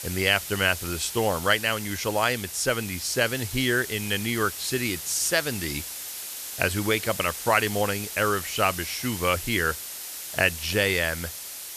in the aftermath of the storm. Right now in Yerushalayim, it's 77. Here in New York City, it's 70. As we wake up on a Friday morning, Erev Shabbat here at JM